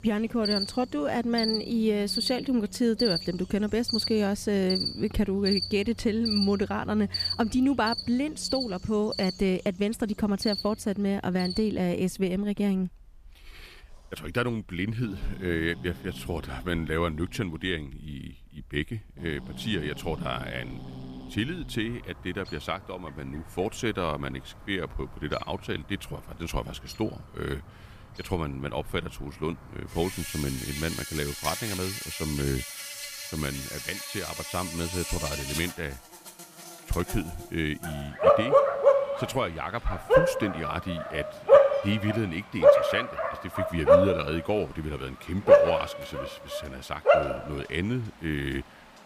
Bjarne Kortian, tror du, at man i Socialdemokratiet, det er dem, du kender bedst måske også, kan du gætte til moderaterne, om de nu bare blind stoler på, at, at Venstre de kommer til at fortsætte med at være en del af SVM-regeringen? Jeg tror ikke, der er nogen blindhed. Jeg tror, at man laver en nøgtern i begge partier. Jeg tror, der er en tillid til, at det, der bliver sagt om, at man nu fortsætter, og man eksekverer på det, der aftale, det tror jeg, den tror jeg faktisk er stor. Jeg tror, man, man opfatter Troels Lund øh, Poulsen som en, en mand, man kan lave forretninger med, og som, øh, som man er vant til at arbejde sammen med, så jeg tror, der er et element af tryghed øh, i, i det. Så tror jeg, Jacob har fuldstændig ret i, at at det i virkeligheden ikke det interessante. Altså det fik vi at vide allerede i går, det ville have været en kæmpe overraskelse, hvis hvis han havde sagt noget, noget andet. Øh,